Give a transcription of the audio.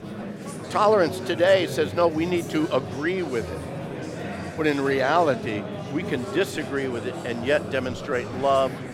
Tolerance today says, no, we need to agree with it. When in reality, we can disagree with it and yet demonstrate love,